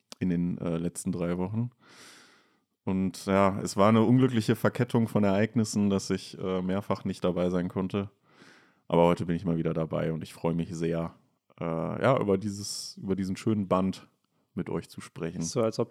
in den äh, letzten drei Wochen. Und ja, es war eine unglückliche Verkettung von Ereignissen, dass ich äh, mehrfach nicht dabei sein konnte. Aber heute bin ich mal wieder dabei und ich freue mich sehr, äh, ja, über, dieses, über diesen schönen Band mit euch zu sprechen. So, als ob